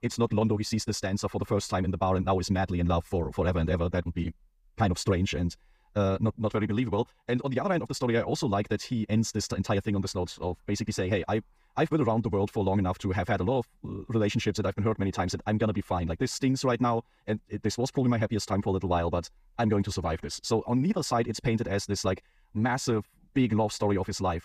it's not Londo he sees this dancer for the first time in the bar and now is madly in love for forever and ever. That would be kind of strange and uh, not not very believable. And on the other end of the story, I also like that he ends this t- entire thing on this note of basically saying, "Hey, I." I've been around the world for long enough to have had a lot of relationships and I've been hurt many times that I'm gonna be fine like this stings right now and it, this was probably my happiest time for a little while but I'm going to survive this so on neither side it's painted as this like massive big love story of his